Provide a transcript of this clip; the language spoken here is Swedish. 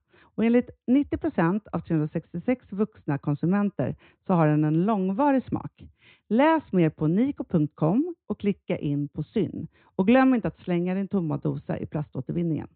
Och enligt 90% av 366 vuxna konsumenter så har den en långvarig smak. Läs mer på niko.com och klicka in på syn. Och glöm inte att slänga din tomma dosa i plaståtervinningen.